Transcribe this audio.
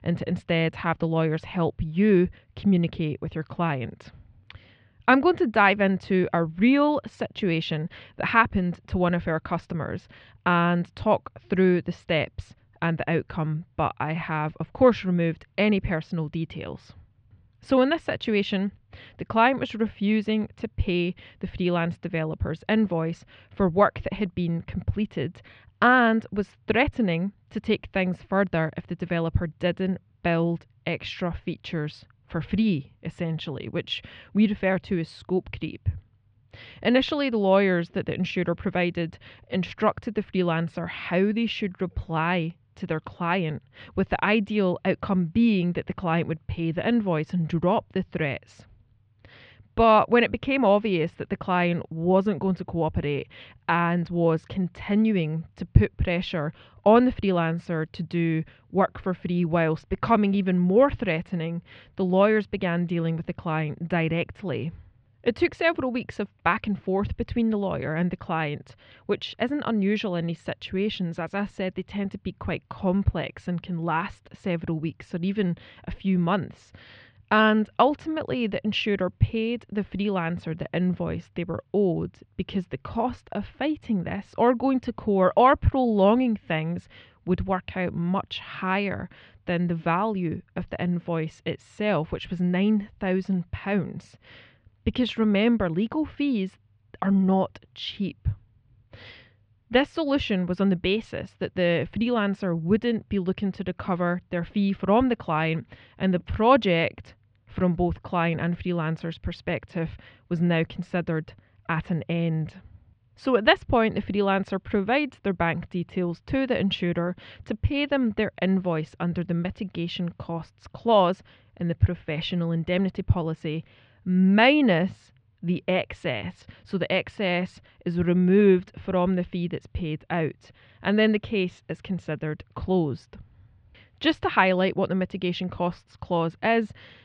and to instead have the lawyers help you communicate with your client. I'm going to dive into a real situation that happened to one of our customers and talk through the steps and the outcome, but I have, of course, removed any personal details. So, in this situation, the client was refusing to pay the freelance developer's invoice for work that had been completed and was threatening to take things further if the developer didn't build extra features. For free, essentially, which we refer to as scope creep. Initially, the lawyers that the insurer provided instructed the freelancer how they should reply to their client, with the ideal outcome being that the client would pay the invoice and drop the threats. But when it became obvious that the client wasn't going to cooperate and was continuing to put pressure on the freelancer to do work for free whilst becoming even more threatening, the lawyers began dealing with the client directly. It took several weeks of back and forth between the lawyer and the client, which isn't unusual in these situations. As I said, they tend to be quite complex and can last several weeks or even a few months. And ultimately, the insurer paid the freelancer the invoice they were owed because the cost of fighting this or going to court or prolonging things would work out much higher than the value of the invoice itself, which was £9,000. Because remember, legal fees are not cheap. This solution was on the basis that the freelancer wouldn't be looking to recover their fee from the client and the project. From both client and freelancer's perspective, was now considered at an end. So at this point, the freelancer provides their bank details to the insurer to pay them their invoice under the mitigation costs clause in the professional indemnity policy minus the excess. So the excess is removed from the fee that's paid out, and then the case is considered closed. Just to highlight what the mitigation costs clause is,